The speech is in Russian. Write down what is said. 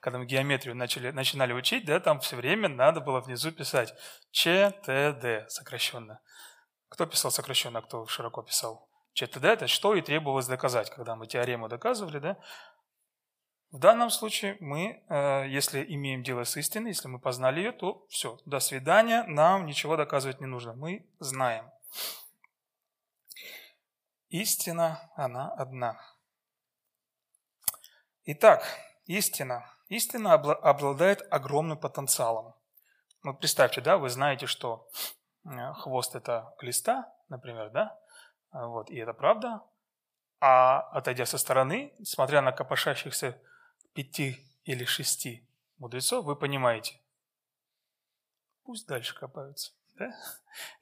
когда мы геометрию начали, начинали учить, да, там все время надо было внизу писать ЧТД сокращенно. Кто писал сокращенно, а кто широко писал? ЧТД – это что и требовалось доказать, когда мы теорему доказывали, да, в данном случае, мы, если имеем дело с истиной, если мы познали ее, то все. До свидания, нам ничего доказывать не нужно. Мы знаем. Истина она одна. Итак, истина. Истина обладает огромным потенциалом. Вот представьте, да, вы знаете, что хвост это листа, например, да, вот, и это правда. А отойдя со стороны, смотря на копошащихся пяти или шести мудрецов, вы понимаете, пусть дальше копаются. Да?